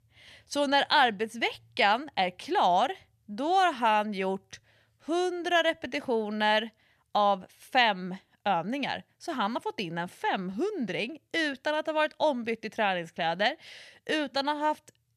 Så när arbetsveckan är klar, då har han gjort 100 repetitioner av fem övningar. Så han har fått in en femhundring utan att ha varit ombytt i träningskläder, utan att ha haft